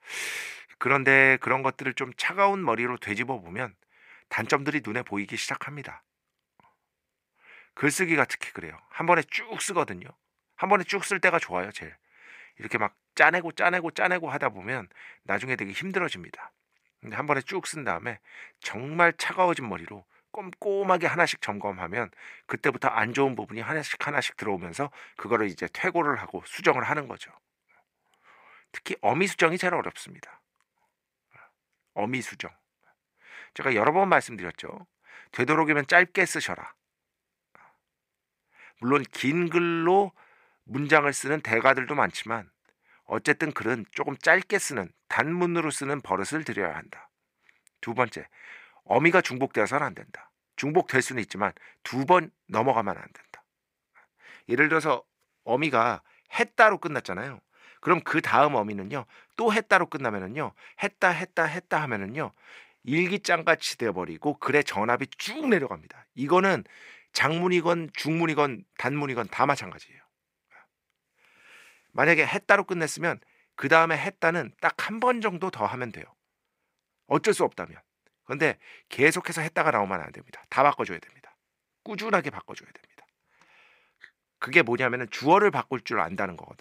그런데 그런 것들을 좀 차가운 머리로 되짚어 보면 단점들이 눈에 보이기 시작합니다. 글쓰기가 특히 그래요. 한 번에 쭉 쓰거든요. 한 번에 쭉쓸 때가 좋아요. 제일. 이렇게 막 짜내고 짜내고 짜내고 하다 보면 나중에 되게 힘들어집니다. 근데 한 번에 쭉쓴 다음에 정말 차가워진 머리로 꼼꼼하게 하나씩 점검하면 그때부터 안 좋은 부분이 하나씩 하나씩 들어오면서 그거를 이제 퇴고를 하고 수정을 하는 거죠. 특히 어미수정이 제일 어렵습니다. 어미수정. 제가 여러 번 말씀드렸죠. 되도록이면 짧게 쓰셔라. 물론 긴 글로 문장을 쓰는 대가들도 많지만 어쨌든 글은 조금 짧게 쓰는 단문으로 쓰는 버릇을 들여야 한다 두 번째 어미가 중복되어서는 안 된다 중복될 수는 있지만 두번 넘어가면 안 된다 예를 들어서 어미가 했다로 끝났잖아요 그럼 그 다음 어미는요 또 했다로 끝나면요 은 했다 했다 했다 하면은요 일기장 같이 되어버리고 글의 전압이 쭉 내려갑니다 이거는 장문이건 중문이건 단문이건 다 마찬가지예요 만약에 했다로 끝냈으면, 그 다음에 했다는 딱한번 정도 더 하면 돼요. 어쩔 수 없다면. 그런데 계속해서 했다가 나오면 안 됩니다. 다 바꿔줘야 됩니다. 꾸준하게 바꿔줘야 됩니다. 그게 뭐냐면 은 주어를 바꿀 줄 안다는